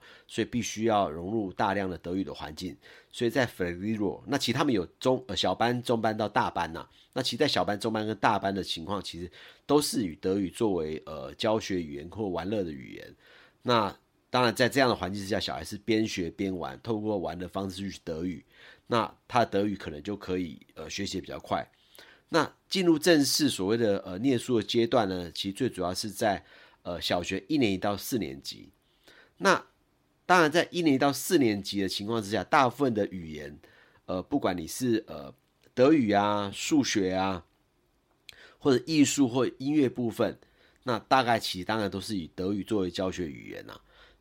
，所以必须要融入大量的德语的环境。所以在 f l a g i e r o 那其实他们有中、呃、小班、中班到大班呐、啊。那其实，在小班、中班跟大班的情况，其实都是以德语作为呃教学语言或玩乐的语言。那当然，在这样的环境之下，小孩是边学边玩，透过玩的方式去学德语，那他德语可能就可以呃学习比较快。那进入正式所谓的呃念书的阶段呢，其实最主要是在呃小学一年级到四年级。那当然，在一年级到四年级的情况之下，大部分的语言，呃，不管你是呃德语啊、数学啊，或者艺术或音乐部分，那大概其实当然都是以德语作为教学语言啊